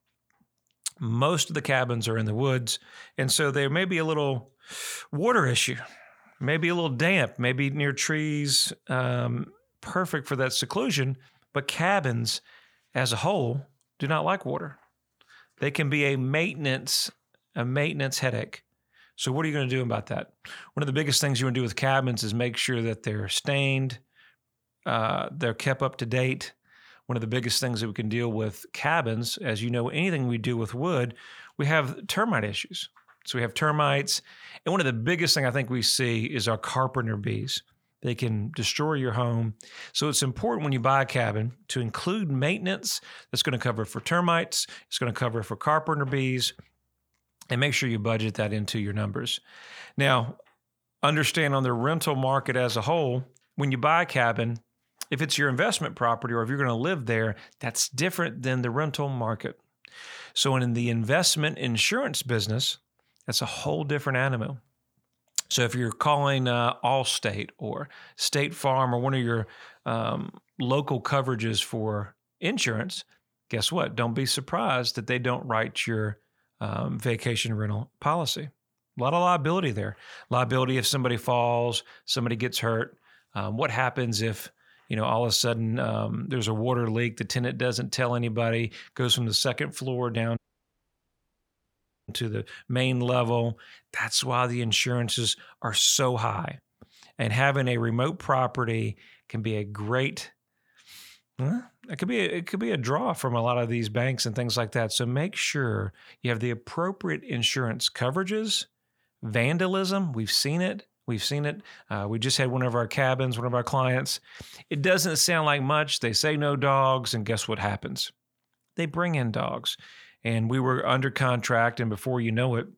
Most of the cabins are in the woods and so there may be a little water issue, maybe a little damp, maybe near trees, um, perfect for that seclusion, but cabins as a whole do not like water. They can be a maintenance, a maintenance headache. So what are you going to do about that? One of the biggest things you want to do with cabins is make sure that they're stained, uh, they're kept up to date. One of the biggest things that we can deal with cabins, as you know anything we do with wood, we have termite issues. So we have termites. And one of the biggest thing I think we see is our carpenter bees. They can destroy your home. So it's important when you buy a cabin to include maintenance that's going to cover for termites. It's going to cover for carpenter bees. And make sure you budget that into your numbers. Now, understand on the rental market as a whole, when you buy a cabin, if it's your investment property or if you're going to live there, that's different than the rental market. So, in the investment insurance business, that's a whole different animal. So, if you're calling uh, Allstate or State Farm or one of your um, local coverages for insurance, guess what? Don't be surprised that they don't write your. Um, vacation rental policy a lot of liability there liability if somebody falls somebody gets hurt um, what happens if you know all of a sudden um, there's a water leak the tenant doesn't tell anybody goes from the second floor down to the main level that's why the insurances are so high and having a remote property can be a great huh? It could be a, it could be a draw from a lot of these banks and things like that. So make sure you have the appropriate insurance coverages. Vandalism, we've seen it, we've seen it. Uh, we just had one of our cabins, one of our clients. It doesn't sound like much. They say no dogs, and guess what happens? They bring in dogs, and we were under contract, and before you know it,